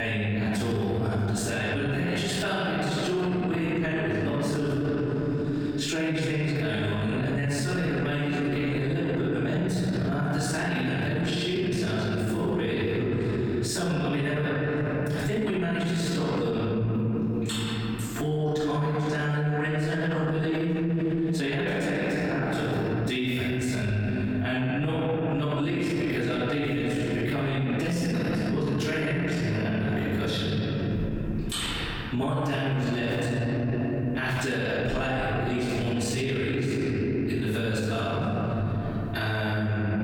at all, i have to say. but it, it just felt a bit disjointed, weird penalties, lots of strange things going on, and, and then suddenly the raiders were getting a little bit momentum, and i have to say, you know, they were shooting themselves in the foot really. some, i mean, they were. i think we managed to stop them four times down in the red zone, i believe. so you had yep. to take it out of the defence and, and not. Not least because our defense was becoming decimated, wasn't it? Trey Hendrickson went out with a concussion. Mike Daniels left after a play or at least one series in the first half. Um,